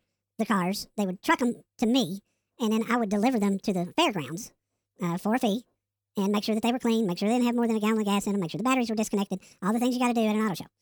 the cars. They would truck them to me. And then I would deliver them to the fairgrounds uh, for a fee and make sure that they were clean, make sure they didn't have more than a gallon of gas in them, make sure the batteries were disconnected, all the things you got to do at an auto show.